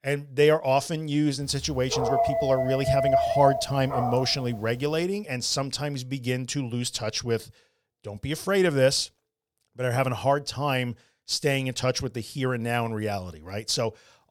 And they are often used in situations where people are really having a hard time emotionally regulating and sometimes begin to lose touch with, don't be afraid of this, but are having a hard time staying in touch with the here and now in reality, right? So